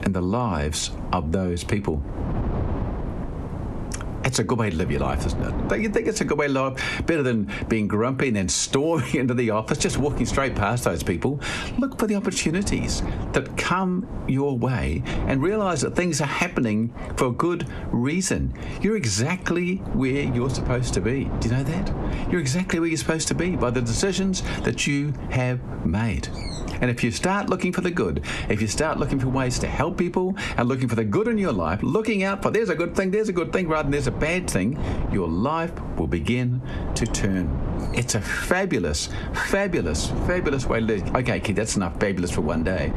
in the lives of those people. It's a good way to live your life, isn't it? Don't you think it's a good way to live? Better than being grumpy and then storming into the office, just walking straight past those people. Look for the opportunities that come. Your way and realize that things are happening for a good reason. You're exactly where you're supposed to be. Do you know that? You're exactly where you're supposed to be by the decisions that you have made. And if you start looking for the good, if you start looking for ways to help people and looking for the good in your life, looking out for there's a good thing, there's a good thing rather than there's a bad thing, your life will begin to turn. It's a fabulous. Fabulous, fabulous way to live. Okay, kid, that's enough fabulous for one day,